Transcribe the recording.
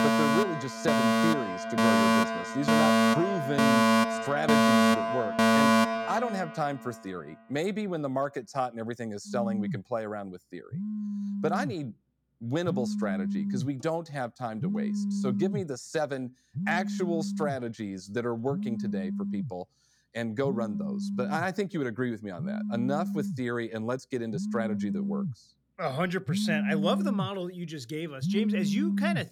But they're really just seven theories to grow your business. These are not proven strategies that work. And I don't have time for theory. Maybe when the market's hot and everything is selling, we can play around with theory. But I need winnable strategy because we don't have time to waste. So give me the seven actual strategies that are working today for people and go run those. But I think you would agree with me on that. Enough with theory and let's get into strategy that works. A hundred percent. I love the model that you just gave us. James, as you kind of